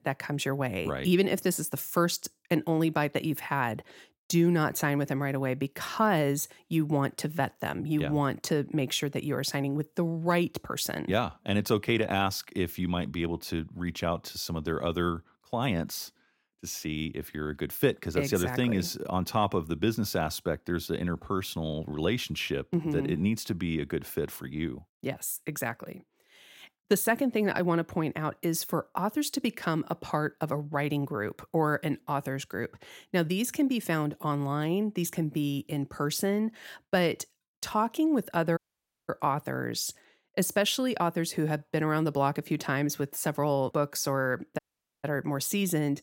that comes your way. Right. Even if this is the first and only bite that you've had. Do not sign with them right away because you want to vet them. You yeah. want to make sure that you are signing with the right person. Yeah. And it's okay to ask if you might be able to reach out to some of their other clients to see if you're a good fit. Cause that's exactly. the other thing is on top of the business aspect, there's the interpersonal relationship mm-hmm. that it needs to be a good fit for you. Yes, exactly. The second thing that I want to point out is for authors to become a part of a writing group or an author's group. Now, these can be found online, these can be in person, but talking with other authors, especially authors who have been around the block a few times with several books or that are more seasoned,